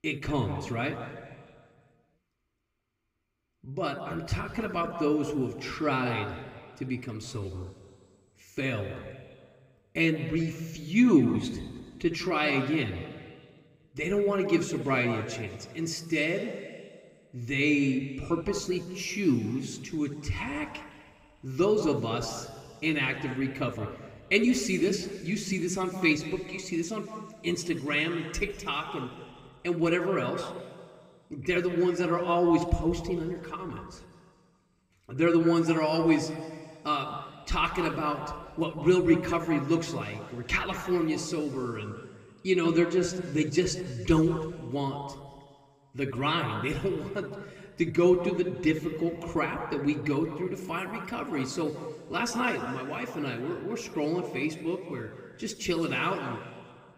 it comes, right? But I'm talking about those who have tried to become sober failed and refused to try again they don't want to give sobriety a chance instead they purposely choose to attack those of us in active recovery and you see this you see this on facebook you see this on instagram and tiktok and and whatever else they're the ones that are always posting on your comments they're the ones that are always uh, talking about what real recovery looks like, where California's sober, and you know they just they just don't want the grind. They don't want to go through the difficult crap that we go through to find recovery. So last night, my wife and I were we're scrolling Facebook, we're just chilling out, and